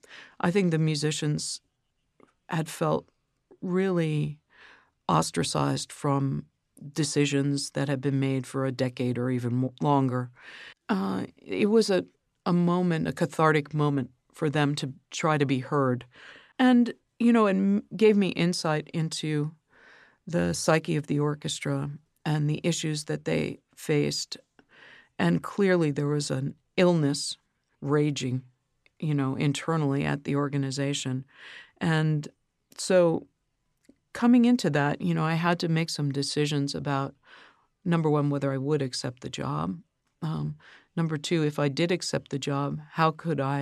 i think the musicians had felt really ostracized from decisions that had been made for a decade or even longer uh, it was a, a moment a cathartic moment for them to try to be heard and you know it gave me insight into the psyche of the orchestra and the issues that they faced and clearly, there was an illness raging, you know, internally at the organization. And so coming into that, you know, I had to make some decisions about, number one, whether I would accept the job. Um, number two, if I did accept the job, how could